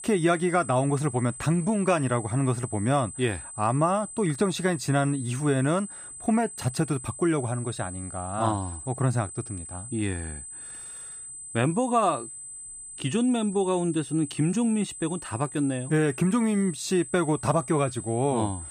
이야기가 나온 것을 보면 당분간이라고 하는 것을 보면 예. 아마 또 일정 시간이 지난 이후에는 포맷 자체도 바꾸려고 하는 것이 아닌가? 어. 뭐 그런 생각도 듭니다. 예. 멤버가 기존 멤버 가운데서는 김종민 씨 빼고 다 바뀌었네요. 예, 김종민 씨 빼고 다 바뀌어 가지고.